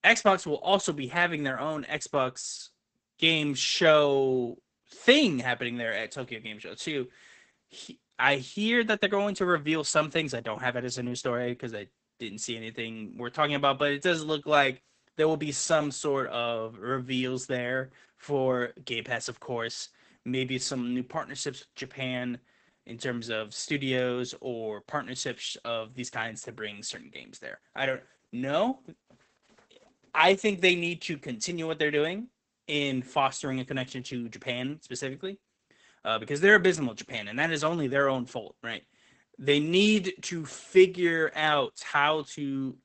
Xbox will also be having their own Xbox game show thing happening there at tokyo game show too he, i hear that they're going to reveal some things i don't have it as a new story because i didn't see anything we're talking about but it does look like there will be some sort of reveals there for gay pass of course maybe some new partnerships with japan in terms of studios or partnerships of these kinds to bring certain games there i don't know i think they need to continue what they're doing in fostering a connection to japan specifically uh, because they're abysmal japan and that is only their own fault right they need to figure out how to